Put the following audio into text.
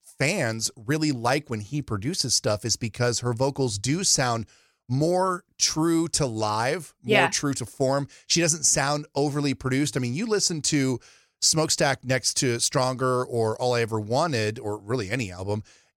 fans really like when he produces stuff is because her vocals do sound more true to live more yeah. true to form she doesn't sound overly produced i mean you listen to smokestack next to stronger or all i ever wanted or really any album